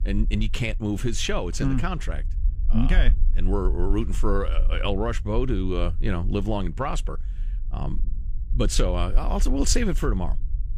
And, and you can't move his show. It's in mm. the contract. Uh, okay. And we're, we're rooting for uh, El Rushbo to uh, you know live long and prosper. Um. But so, also uh, we'll save it for tomorrow.